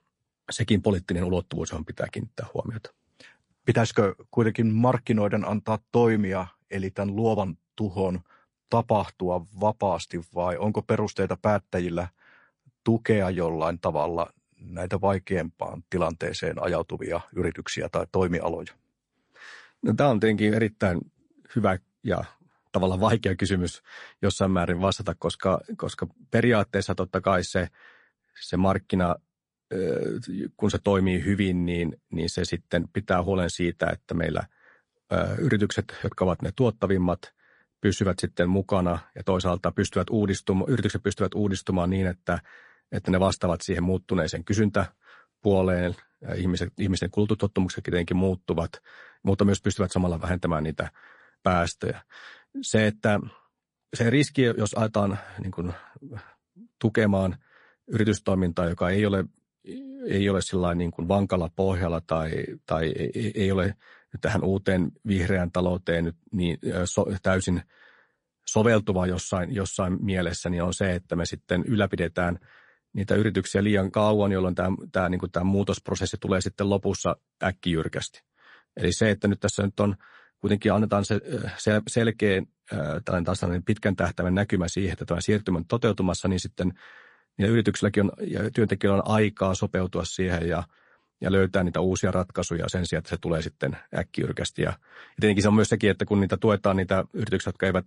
sekin poliittinen ulottuvuus, johon pitää kiinnittää huomiota. Pitäisikö kuitenkin markkinoiden antaa toimia, eli tämän luovan tuhon? tapahtua vapaasti vai onko perusteita päättäjillä tukea jollain tavalla näitä vaikeampaan tilanteeseen ajautuvia yrityksiä tai toimialoja? No, tämä on tietenkin erittäin hyvä ja tavallaan vaikea kysymys jossain määrin vastata, koska, koska periaatteessa totta kai se, se markkina, kun se toimii hyvin, niin, niin se sitten pitää huolen siitä, että meillä yritykset, jotka ovat ne tuottavimmat, pysyvät sitten mukana ja toisaalta pystyvät uudistumaan, yritykset pystyvät uudistumaan niin, että, että ne vastaavat siihen muuttuneeseen kysyntäpuoleen. Ja ihmisten ihmisten kulutustottumukset muuttuvat, mutta myös pystyvät samalla vähentämään niitä päästöjä. Se, että se riski, jos aletaan niin tukemaan yritystoimintaa, joka ei ole, ei ole sillain niin kuin vankalla pohjalla tai, tai ei ole tähän uuteen vihreään talouteen nyt niin so, täysin soveltuva jossain, jossain mielessä, niin on se, että me sitten ylläpidetään niitä yrityksiä liian kauan, jolloin tämä, tämä, niin kuin tämä muutosprosessi tulee sitten lopussa äkkijyrkästi. Eli se, että nyt tässä nyt on kuitenkin annetaan se selkeä tämän tämän pitkän tähtäimen näkymä siihen, että tämä siirtymä toteutumassa, niin sitten niin yrityksilläkin on ja työntekijöillä on aikaa sopeutua siihen ja, ja löytää niitä uusia ratkaisuja sen sijaan, että se tulee sitten äkkiyrkästi. Ja tietenkin se on myös sekin, että kun niitä tuetaan niitä yrityksiä, jotka eivät,